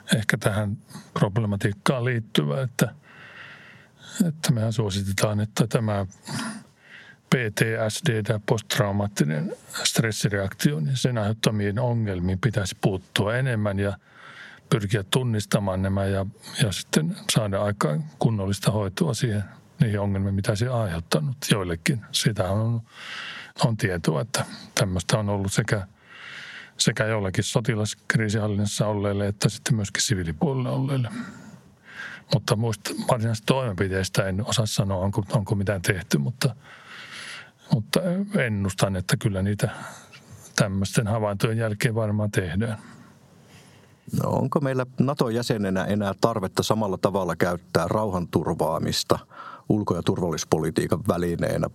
ehkä tähän problematiikkaan liittyvä, että, että mehän suositetaan, että tämä PTSD, tämä posttraumaattinen stressireaktio, niin sen aiheuttamiin ongelmiin pitäisi puuttua enemmän ja pyrkiä tunnistamaan nämä ja, ja, sitten saada aikaan kunnollista hoitoa siihen niihin ongelmiin, mitä se aiheuttanut joillekin. Sitä on, on tietoa, että tämmöistä on ollut sekä sekä jollakin sotilaskriisihallinnassa olleille että sitten myöskin siviilipuolelle olleille. Mutta muista varsinaisista toimenpiteistä en osaa sanoa, onko, onko mitään tehty, mutta, mutta, ennustan, että kyllä niitä tämmöisten havaintojen jälkeen varmaan tehdään. No onko meillä NATO-jäsenenä enää tarvetta samalla tavalla käyttää rauhanturvaamista ulko- ja turvallispolitiikan välineenä